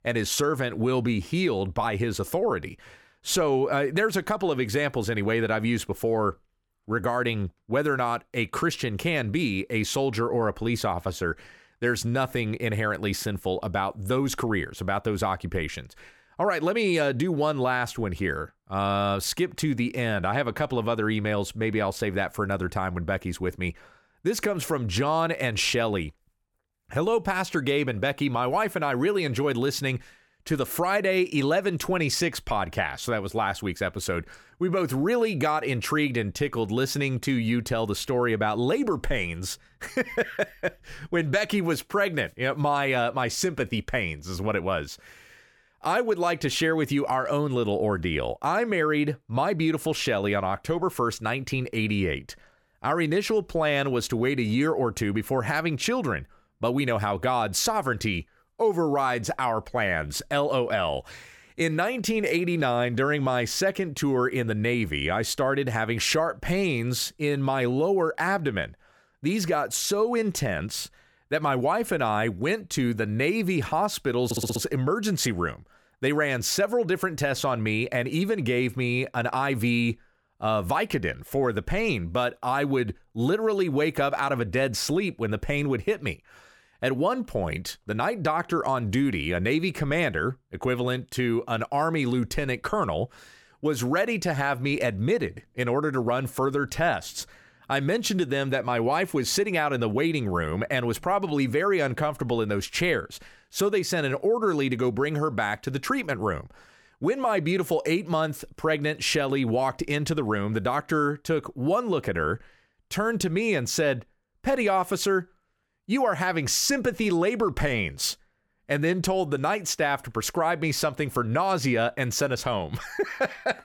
and his servant will be healed by his authority. So uh, there's a couple of examples, anyway, that I've used before regarding whether or not a Christian can be a soldier or a police officer. There's nothing inherently sinful about those careers, about those occupations. All right, let me uh, do one last one here. Uh, skip to the end. I have a couple of other emails. Maybe I'll save that for another time when Becky's with me. This comes from John and Shelly. Hello, Pastor Gabe and Becky. My wife and I really enjoyed listening to the Friday eleven twenty six podcast. So that was last week's episode. We both really got intrigued and tickled listening to you tell the story about labor pains when Becky was pregnant. You know, my uh, my sympathy pains is what it was. I would like to share with you our own little ordeal. I married my beautiful Shelley on October first, 1988. Our initial plan was to wait a year or two before having children, but we know how God's sovereignty overrides our plans, LOL. In 1989, during my second tour in the Navy, I started having sharp pains in my lower abdomen. These got so intense that my wife and I went to the Navy Hospital's emergency room. They ran several different tests on me and even gave me an IV uh, Vicodin for the pain, but I would literally wake up out of a dead sleep when the pain would hit me. At one point, the night doctor on duty, a Navy commander, equivalent to an Army lieutenant colonel, was ready to have me admitted in order to run further tests. I mentioned to them that my wife was sitting out in the waiting room and was probably very uncomfortable in those chairs, so they sent an orderly to go bring her back to the treatment room. When my beautiful eight month pregnant Shelly walked into the room, the doctor took one look at her, turned to me, and said, Petty officer, you are having sympathy labor pains, and then told the night staff to prescribe me something for nausea and sent us home.